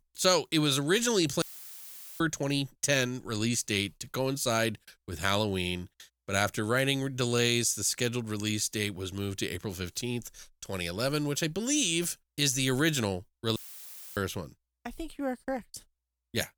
So it was originally planned October, 2010 release date to coincide with Halloween, but after writing delays, the scheduled release date was moved to April fifteenth, twenty eleven, which I believe is the original release first one. I think you are correct. Yeah,